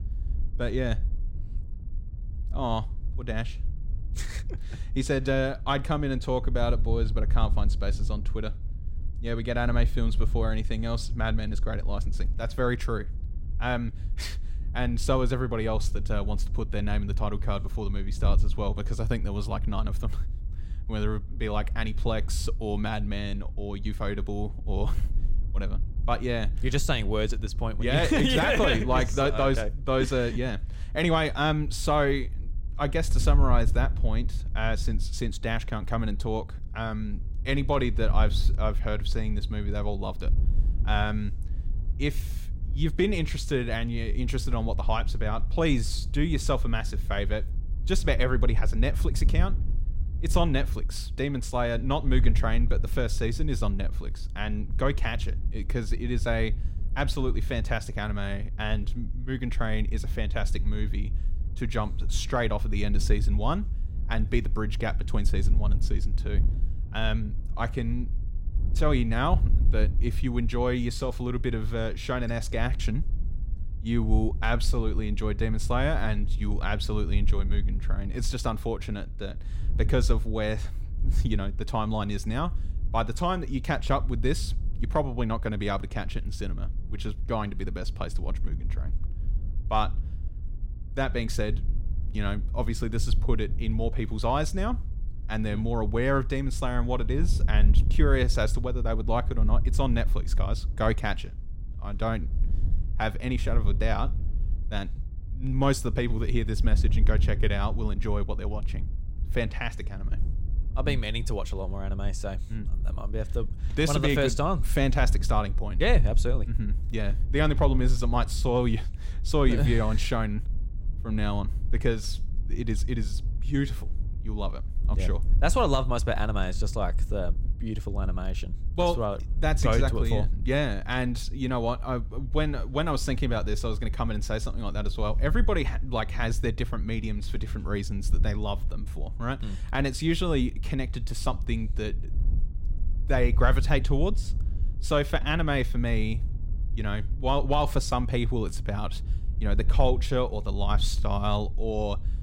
But yeah. Oh, poor Dash. he said, uh, I'd come in and talk about it, boys, but I can't find spaces on Twitter. Yeah, we get anime films before anything else. Mad Men is great at licensing. That's very true. Um, and so is everybody else that uh, wants to put their name in the title card before the movie starts as well. Because I think there was like nine of them, whether it be like Aniplex or Mad Men or Ufotable or whatever but yeah you're just saying words at this point yeah you? exactly like th- those, okay. those are yeah anyway um, so i guess to summarize that point uh, since, since dash can't come in and talk um, anybody that I've, I've heard of seeing this movie they've all loved it um, if you've been interested and you're interested on what the hype's about please do yourself a massive favor just about everybody has a netflix account it's on Netflix, Demon Slayer, not Mugen Train, but the first season is on Netflix and go catch it because it is a absolutely fantastic anime and Mugen Train is a fantastic movie to jump straight off of the end of season one and be the bridge gap between season one and season two. Um, I can tell you now that if you enjoy yourself a little bit of uh, shonen-esque action you will absolutely enjoy demon slayer and you will absolutely enjoy mugen train it's just unfortunate that because of where you know the timeline is now by the time that you catch up with this you're probably not going to be able to catch it in cinema which is going to be the best place to watch mugen train but that being said you know obviously this has put it in more people's eyes now and they're mm. more aware of demon slayer and what it is and curious as to whether they would like it or not it's on netflix guys go catch it i don't have any shadow of a doubt that most of the people that hear this message and go check it out will enjoy what they're watching. Fantastic anime. I've been mm. meaning to watch a lot more anime, so mm. that might be after this one will of be the a first good, time. fantastic starting point. Yeah, absolutely. Mm-hmm. Yeah. The only problem is, is it might soil you soil your view on shown from now on because it is it is beautiful. You'll love it. I'm oh, yeah. sure. That's what I love most about anime is just like the beautiful animation. Well, that's, what I that's exactly it yeah. And you know what? I, when when I was thinking about this, I was going to come in and say something like that as well. Everybody ha- like has their different mediums for different reasons that they love them for, right? Mm. And it's usually connected to something that they gravitate towards. So for anime, for me, you know, while while for some people it's about you know the culture or the lifestyle or